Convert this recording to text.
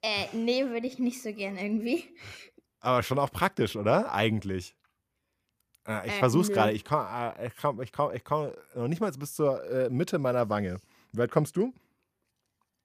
äh, nee, würde ich nicht so gern irgendwie. Aber schon auch praktisch, oder? Eigentlich. Ich äh, versuch's gerade. Ich komme ich komm, ich komm, ich komm noch nicht mal bis zur äh, Mitte meiner Wange. weit kommst du?